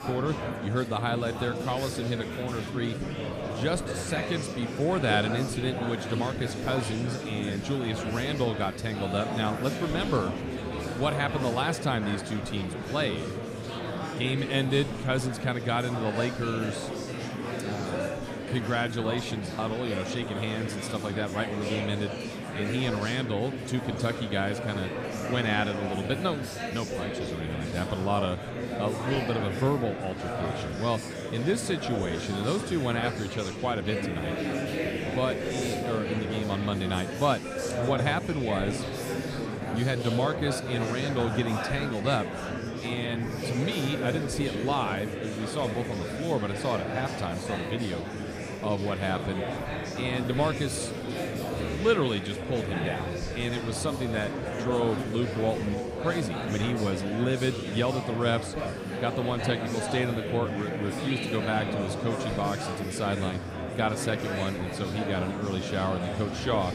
quarter, you heard the highlight there, Collison hit a corner three just seconds before that, an incident in which DeMarcus Cousins and Julius Randle got tangled up. Now let's remember what happened the last time these two teams played. Game ended, Cousins kind of got into the Lakers uh, congratulations huddle, you know, shaking hands and stuff like that right when the game ended and he and Randall, two Kentucky guys kind of went at it a little bit. No, no punches or anything like that, but a lot of a little bit of a verbal altercation. Well, in this situation, and those two went after each other quite a bit tonight, but in, or in the game on Monday night, but what happened was you had DeMarcus and Randall getting tangled up, and to me, I didn't see it live. We saw them both on the floor, but I saw it at halftime, saw the video of what happened. And DeMarcus literally just pulled him down. And it was something that drove Luke Walton crazy. I mean, he was livid, yelled at the refs, got the one technical, stayed on the court, re- refused to go back to his coaching box and to the sideline, got a second one, and so he got an early shower. And then Coach Shaw